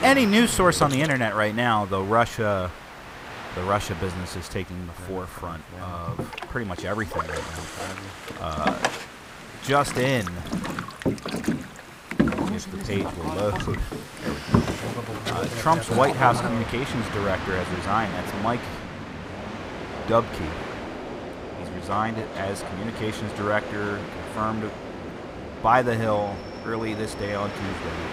any news source on the internet right now, though Russia the Russia business is taking the forefront of pretty much everything right now. Uh, just in, if the page will load, there we go. Uh, Trump's White House communications director has resigned. That's Mike Dubke. He's resigned as communications director, confirmed by The Hill early this day on Tuesday.